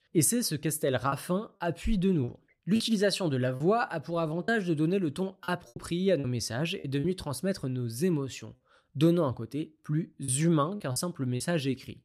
Et c'est ce qu'Estelle Raffin appuie de nouveau. L'utilisation de la voix a pour avantage de donner le ton approprié à nos messages et de mieux transmettre nos émotions, donnant un côté plus humain qu'un simple message écrit.